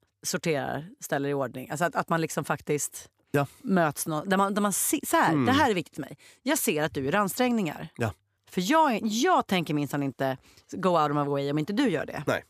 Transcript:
sorterar, ställer i ordning. Alltså att, att man faktiskt möts. Det här är viktigt för mig. Jag ser att du gör ansträngningar. Ja. för Jag, jag tänker minsann inte go out of my way om inte du gör det. Nej.